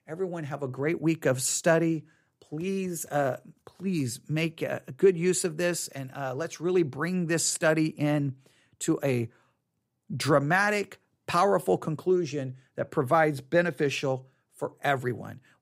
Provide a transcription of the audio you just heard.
Everyone have a great week of study. Please, uh, please make a good use of this. And uh, let's really bring this study in to a dramatic, powerful conclusion that provides beneficial for everyone